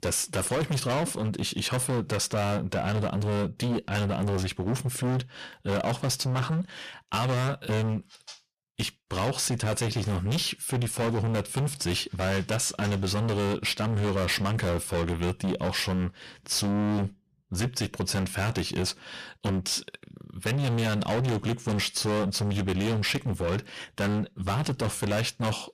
das da freue ich mich drauf und ich, ich hoffe, dass da der eine oder andere die eine oder andere sich berufen fühlt, äh, auch was zu machen. Aber ähm, ich brauche sie tatsächlich noch nicht für die Folge 150, weil das eine besondere Stammhörer-Schmankerl-Folge wird, die auch schon zu 70 fertig ist. Und wenn ihr mir einen Audioglückwunsch zur zum Jubiläum schicken wollt, dann wartet doch vielleicht noch